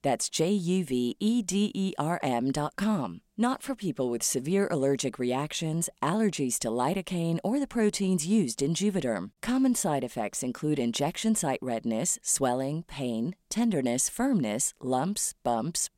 That's J U V E D E R M.com not for people with severe allergic reactions allergies to lidocaine or the proteins used in juvederm common side effects include injection site redness swelling pain tenderness firmness lumps bumps